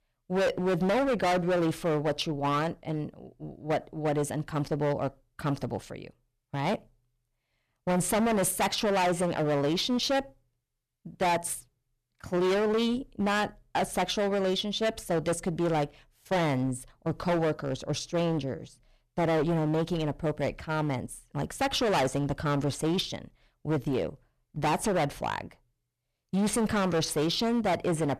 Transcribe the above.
with, with no regard really for what you want and what what is uncomfortable or comfortable for you, right? When someone is sexualizing a relationship that's clearly not a sexual relationship, so this could be like friends or coworkers or strangers that are, you know, making inappropriate comments, like sexualizing the conversation with you, that's a red flag. Using conversation that isn't